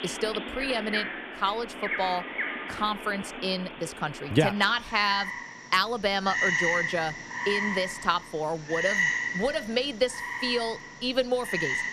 is still the preeminent college football conference in this country. Yeah. To not have Alabama or Georgia in this top four would have would have made this feel even more fugazer